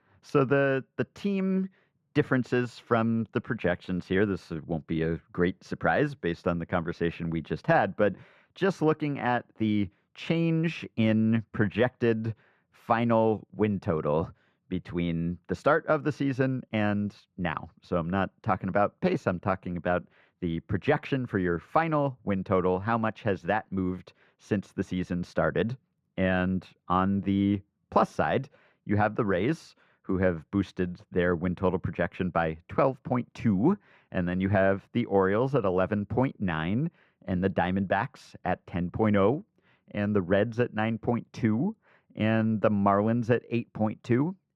so the, the team. Differences from the projections here. This won't be a great surprise based on the conversation we just had, but just looking at the change in projected final win total between the start of the season and now. So I'm not talking about pace, I'm talking about the projection for your final win total. How much has that moved since the season started? And on the plus side, you have the raise. Who have boosted their win total projection by 12.2. And then you have the Orioles at 11.9, and the Diamondbacks at 10.0, and the Reds at 9.2, and the Marlins at